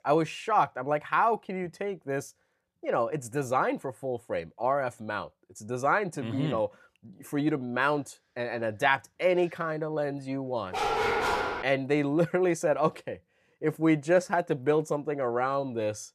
I was shocked. I'm like, how can you take this? you know it's designed for full frame rf mount it's designed to mm-hmm. you know for you to mount and, and adapt any kind of lens you want and they literally said okay if we just had to build something around this